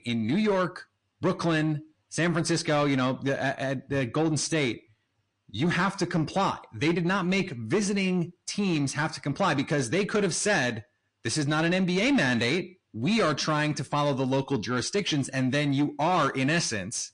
in New York, Brooklyn, San Francisco, you know, at the, the, the Golden State, you have to comply. They did not make visiting teams have to comply because they could have said, this is not an NBA mandate. We are trying to follow the local jurisdictions. And then you are, in essence,